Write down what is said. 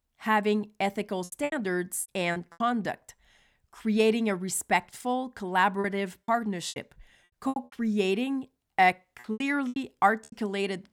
having ethical standards and conduct, creating a respectful, collaborative partnership, co creating a clearly articulated